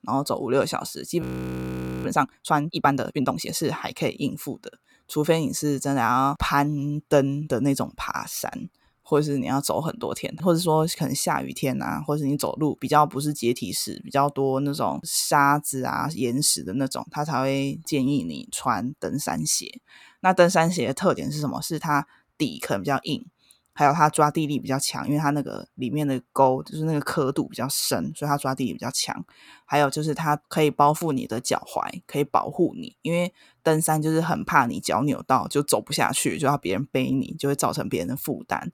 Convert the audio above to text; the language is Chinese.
然后走五六小时，基本上穿一般的运动鞋是还可以应付的，除非你是真的要攀登的那种爬山，或者是你要走很多天，或者说可能下雨天啊，或者你走路比较不是阶梯式，比较多那种沙子啊、岩石的那种，他才会建议你穿登山鞋。那登山鞋的特点是什么？是它底可能比较硬，还有它抓地力比较强，因为它那个里面的沟就是那个刻度比较深，所以它抓地力比较强。还有就是它可以包覆你的脚踝，可以保护你，因为登山就是很怕你脚扭到就走不下去，就要别人背你，就会造成别人的负担